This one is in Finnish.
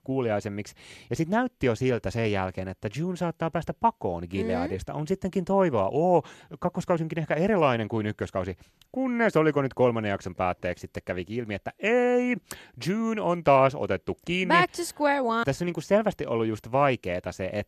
kuuliaisemmiksi. Ja sitten näytti jo siltä sen jälkeen, että June saattaa päästä pakoon Gileadista. Mm. On sittenkin toivoa, ooo, kakkoskausinkin ehkä erilainen kuin ykköskausi. Kunnes oliko nyt kolmannen jakson päätteeksi sitten kävikin ilmi, että ei, June on taas otettu kiinni. Back to square one. Tässä on niin kuin selvästi ollut just vaikeaa se,